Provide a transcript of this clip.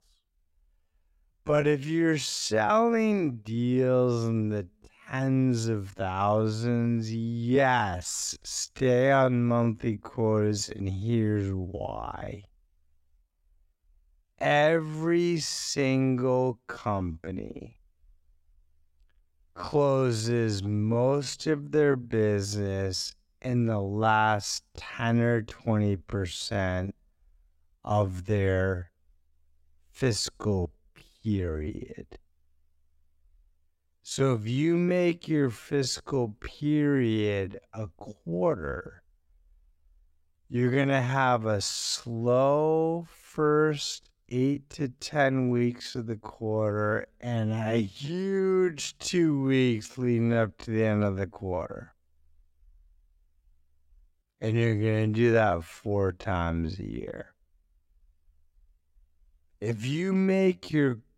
But if you're selling deals in the tens of thousands, yes, stay on monthly quotas. And here's why every single company closes most of their business in the last 10 or 20% of their fiscal period. So if you make your fiscal period a quarter, you're going to have a slow first eight to 10 weeks of the quarter and a huge two weeks leading up to the end of the quarter. And you're going to do that four times a year. If you make your